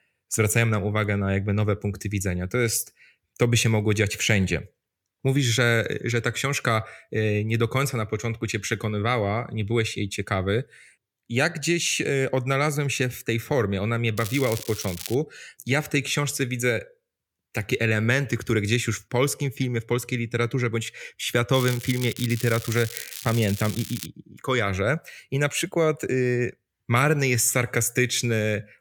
zwracają nam uwagę na jakby nowe punkty widzenia. To jest to by się mogło dziać wszędzie. Mówisz, że, że ta książka nie do końca na początku Cię przekonywała, nie byłeś jej ciekawy. Ja gdzieś odnalazłem się w tej formie, ona mnie bawiła od początku. Ja w tej książce widzę, takie elementy, które gdzieś już w polskim filmie, w polskiej literaturze, bądź w światowym filmie i literaturze pamiętam i, i, i kojarzę. I na przykład. Y- Marny jest sarkastyczny,